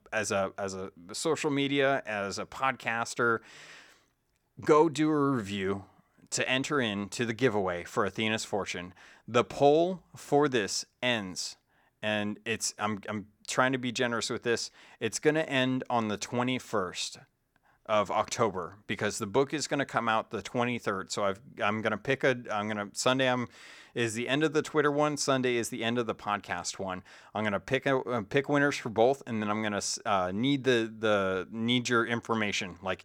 as a as a social media as a podcaster go do a review to enter into the giveaway for Athena's fortune the poll for this ends and it's i'm i'm trying to be generous with this it's going to end on the 21st of October because the book is going to come out the 23rd. So I've, I'm going to pick a, I'm going to Sunday. I'm is the end of the Twitter one. Sunday is the end of the podcast one. I'm going to pick a pick winners for both. And then I'm going to uh, need the, the need your information like